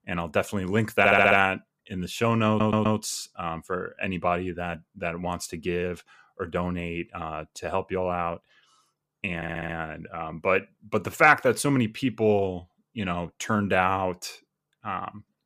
and I'll definitely link that in the show notes um, for anybody that that wants to give or donate uh, to help y'all out and um, but but the fact that so many people you know turned out um,